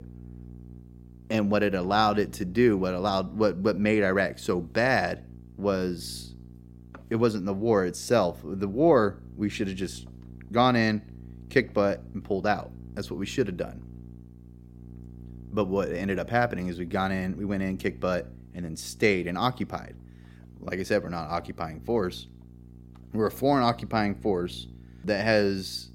and what it allowed it to do, what allowed what, what made Iraq so bad was it wasn't the war itself. The war we should have just gone in, kick butt, and pulled out. That's what we should have done. But what ended up happening is we gone in, we went in, kick butt, and then stayed and occupied. Like I said, we're not an occupying force. We're a foreign occupying force that has